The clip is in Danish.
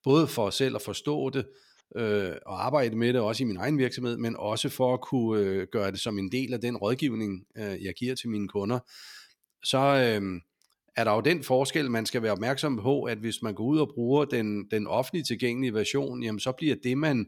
både for selv at forstå det, Øh, og arbejde med det også i min egen virksomhed, men også for at kunne øh, gøre det som en del af den rådgivning, øh, jeg giver til mine kunder, så øh, er der jo den forskel, man skal være opmærksom på, at hvis man går ud og bruger den, den offentligt tilgængelige version, jamen, så bliver det, man